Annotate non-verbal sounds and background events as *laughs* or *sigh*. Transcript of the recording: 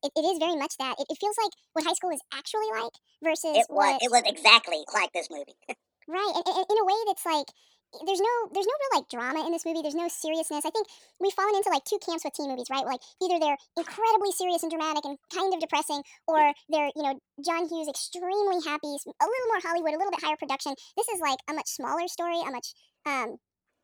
it, it is very much that it, it feels like what high school was actually like versus it was what, it was exactly like this movie, *laughs* right? And, and and in a way that's like there's no there's no real like drama in this movie. There's no seriousness. I think we've fallen into like two camps with teen movies, right? Like either they're incredibly serious and dramatic and kind of depressing or they're, you know, John Hughes, extremely happy, a little more Hollywood, a little bit higher production. This is like a much smaller story, a much, um